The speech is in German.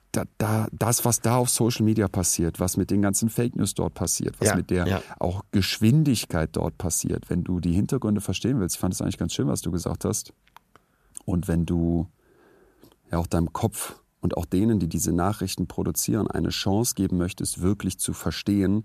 Da, da, das, was da auf Social Media passiert, was mit den ganzen Fake News dort passiert, was ja, mit der ja. auch Geschwindigkeit dort passiert, wenn du die Hintergründe verstehen willst, fand es eigentlich ganz schön, was du gesagt hast. Und wenn du. Ja, auch deinem Kopf und auch denen die diese Nachrichten produzieren eine Chance geben möchtest wirklich zu verstehen